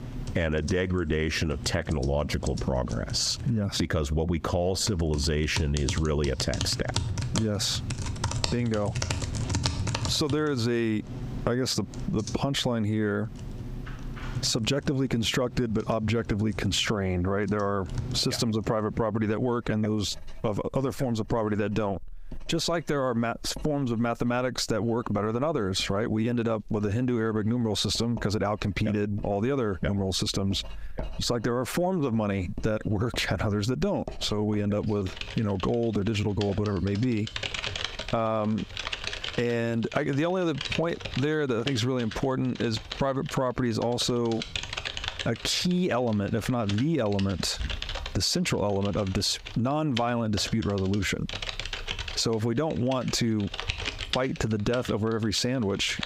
and a degradation of technological progress yes because what we call civilization is really a tech stack yes bingo so there is a i guess the the punchline here subjectively constructed but objectively constrained right there are systems yeah. of private property that work and yeah. those of other forms of property that don't just like there are ma- forms of mathematics that work better than others right we ended up with a hindu-arabic numeral system because it outcompeted yeah. all the other yeah. numeral systems it's yeah. like there are forms of money that work and others that don't so we end yes. up with you know gold or digital gold yes. whatever it may be um, and I, the only other point there that i think is really important is private property is also a key element if not the element the central element of dis- non-violent dispute resolution so if we don't want to fight to the death over every sandwich,